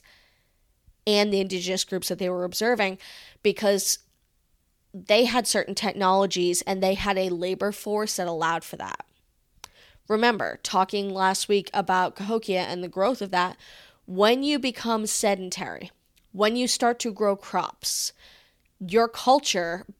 and the indigenous groups that they were observing, because they had certain technologies and they had a labor force that allowed for that. Remember, talking last week about Cahokia and the growth of that, when you become sedentary, when you start to grow crops, your culture,